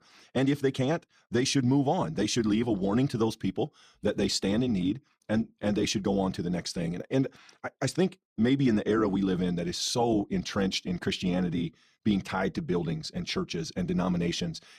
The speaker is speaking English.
And if they can't, they should move on. They should leave a warning to those people that they stand in need and and they should go on to the next thing. And and I, I think maybe in the era we live in that is so entrenched in Christianity, being tied to buildings and churches and denominations,